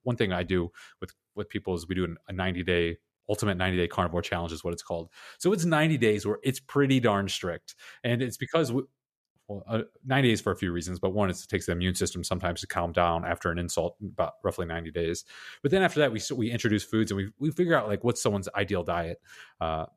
one thing i do with with people is we do an, a 90 day Ultimate 90-Day Carnivore Challenge is what it's called. So it's 90 days where it's pretty darn strict. And it's because we, well, uh, 90 days for a few reasons, but one is it takes the immune system sometimes to calm down after an insult in about roughly 90 days. But then after that, we, we introduce foods and we, we figure out like what's someone's ideal diet. Uh,